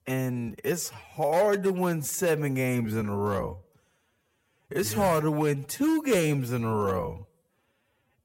and it's hard to win seven games in a row. It's yeah. hard to win two games in a row,